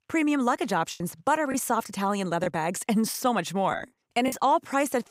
premium luggage options, buttery soft Italian leather bags, and so much more. And is all priced at